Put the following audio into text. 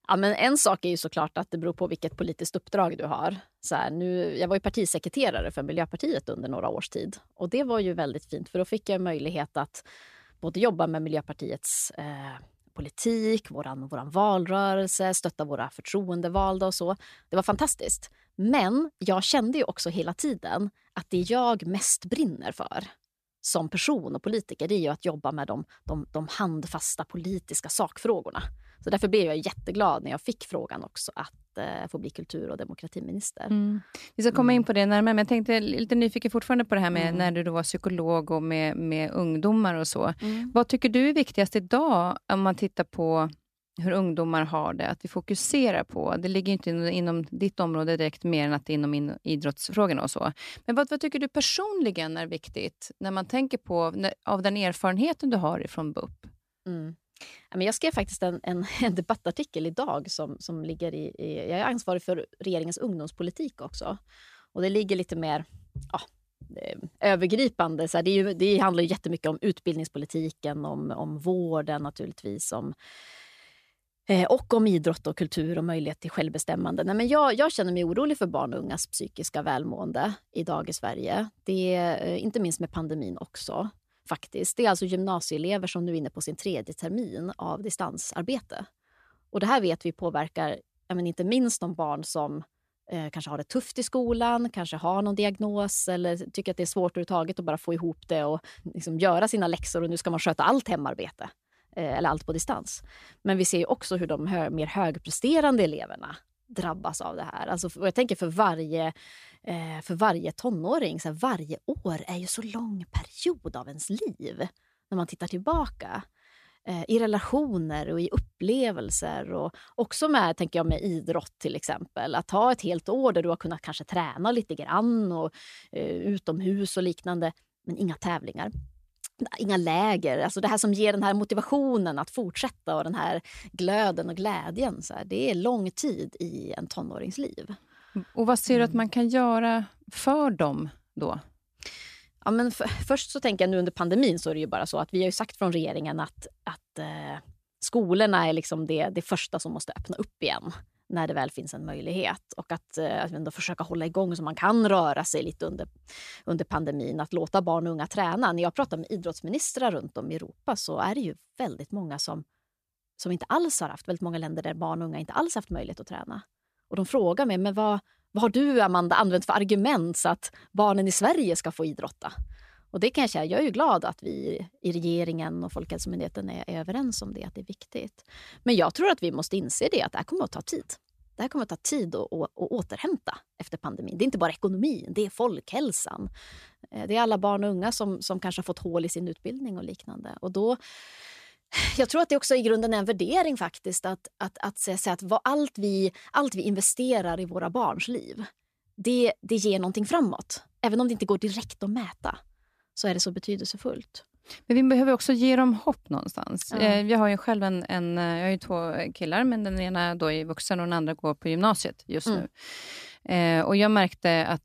Ja, men en sak är ju såklart att det beror på vilket politiskt uppdrag du har. Så här, nu, jag var ju partisekreterare för Miljöpartiet under några års tid. Och det var ju väldigt fint, för då fick jag möjlighet att både jobba med Miljöpartiets eh, politik, vår våran valrörelse, stötta våra förtroendevalda och så. Det var fantastiskt. Men jag kände ju också hela tiden att det jag mest brinner för som person och politiker, det är ju att jobba med de, de, de handfasta politiska sakfrågorna. Så Därför blev jag jätteglad när jag fick frågan också, att eh, få bli kultur och demokratiminister. Mm. Vi ska komma in på det närmare, men jag, tänkte, jag är lite nyfiken fortfarande på det här med mm. när du då var psykolog och med, med ungdomar och så. Mm. Vad tycker du är viktigast idag om man tittar på hur ungdomar har det, att vi fokuserar på. Det ligger inte inom, inom ditt område direkt, mer än att det är inom in, och inom idrottsfrågorna. Vad, vad tycker du personligen är viktigt när man tänker på när, av den erfarenheten du har från BUP? Mm. Jag skrev faktiskt en, en, en debattartikel idag som, som ligger i, i... Jag är ansvarig för regeringens ungdomspolitik också. och Det ligger lite mer ja, övergripande... Så här, det, är, det handlar ju jättemycket om utbildningspolitiken, om, om vården naturligtvis. Om, och om idrott, och kultur och möjlighet till självbestämmande. Nej, men jag, jag känner mig orolig för barn och ungas psykiska välmående i dag i Sverige. Det är, inte minst med pandemin också. faktiskt. Det är alltså gymnasieelever som nu är inne på sin tredje termin av distansarbete. Och Det här vet vi påverkar menar, inte minst de barn som eh, kanske har det tufft i skolan, kanske har någon diagnos eller tycker att det är svårt taget att bara få ihop det och liksom göra sina läxor och nu ska man sköta allt hemarbete. Eller allt på distans. Men vi ser ju också hur de hö- mer högpresterande eleverna drabbas av det här. Alltså, och jag tänker för varje, eh, för varje tonåring, så här, varje år är ju så lång period av ens liv. När man tittar tillbaka. Eh, I relationer och i upplevelser. Och också med, tänker jag med idrott till exempel. Att ha ett helt år där du har kunnat kanske träna lite grann och, eh, utomhus och liknande, men inga tävlingar. Inga läger, alltså det här som ger den här motivationen att fortsätta och den här glöden och glädjen. Det är lång tid i en tonåringsliv. liv. Vad ser du att man kan göra för dem då? Ja, men för, först så tänker jag nu under pandemin, så är det ju bara så att vi har ju sagt från regeringen att, att skolorna är liksom det, det första som måste öppna upp igen när det väl finns en möjlighet. Och att, att ändå försöka hålla igång så man kan röra sig lite under, under pandemin. Att låta barn och unga träna. När jag pratar med idrottsministrar runt om i Europa så är det ju väldigt många som, som inte alls har haft väldigt många länder där barn och unga inte alls haft barn och unga möjlighet att träna. Och de frågar mig men vad vad har du Amanda använt för argument så att barnen i Sverige ska få idrotta. Och det kanske, jag är ju glad att vi i regeringen och Folkhälsomyndigheten är, är överens om det. att det är viktigt. Men jag tror att vi måste inse det, att det här kommer att ta tid. Det här kommer att ta tid att, att, att återhämta efter pandemin. Det är inte bara ekonomin, det är folkhälsan. Det är alla barn och unga som, som kanske har fått hål i sin utbildning och liknande. Och då, jag tror att det också är i grunden är en värdering faktiskt. Att, att, att, att säga, att vad, allt, vi, allt vi investerar i våra barns liv, det, det ger någonting framåt. Även om det inte går direkt att mäta så är det så betydelsefullt. Men Vi behöver också ge dem hopp någonstans. Ja. Jag, har ju själv en, en, jag har ju två killar, men den ena då är vuxen och den andra går på gymnasiet just mm. nu. Eh, och Jag märkte